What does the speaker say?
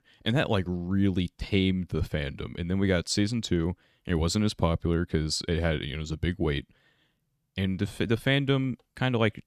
and that like really tamed the fandom and then we got season two and it wasn't as popular because it had you know it was a big wait and the, the fandom kind of like